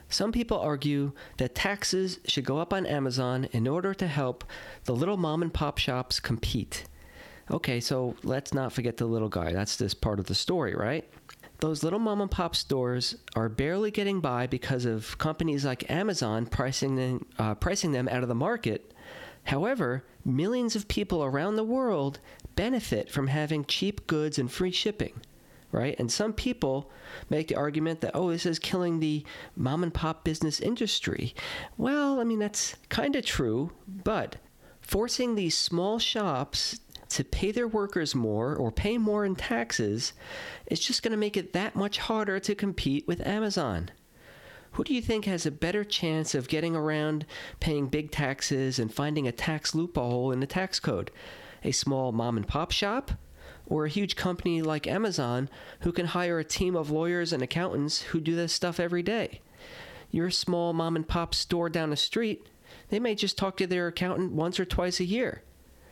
Some people argue that taxes should go up on Amazon in order to help the little mom and pop shops compete. Okay, so let's not forget the little guy. That's this part of the story, right? Those little mom and pop stores are barely getting by because of companies like Amazon pricing them, uh, pricing them out of the market. However, millions of people around the world. Benefit from having cheap goods and free shipping, right? And some people make the argument that, oh, this is killing the mom and pop business industry. Well, I mean, that's kind of true, but forcing these small shops to pay their workers more or pay more in taxes is just going to make it that much harder to compete with Amazon. Who do you think has a better chance of getting around paying big taxes and finding a tax loophole in the tax code? A small mom and pop shop, or a huge company like Amazon, who can hire a team of lawyers and accountants who do this stuff every day. Your small mom and pop store down the street, they may just talk to their accountant once or twice a year.